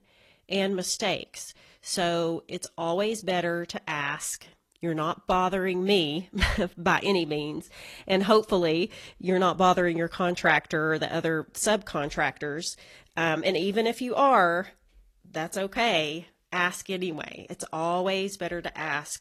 and mistakes. So, it's always better to ask. You're not bothering me by any means. And hopefully, you're not bothering your contractor or the other subcontractors. Um, and even if you are, that's okay ask anyway it's always better to